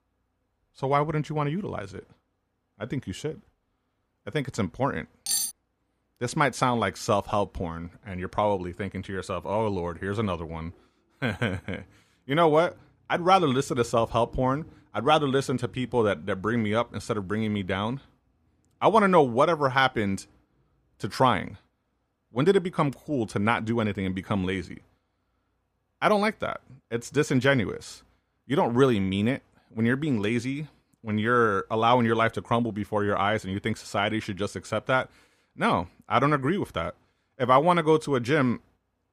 So, why wouldn't you want to utilize it? I think you should. I think it's important. This might sound like self help porn, and you're probably thinking to yourself, oh Lord, here's another one. you know what? I'd rather listen to self help porn. I'd rather listen to people that, that bring me up instead of bringing me down. I wanna know whatever happened to trying. When did it become cool to not do anything and become lazy? I don't like that. It's disingenuous. You don't really mean it. When you're being lazy, when you're allowing your life to crumble before your eyes, and you think society should just accept that. No, I don't agree with that. If I wanna go to a gym,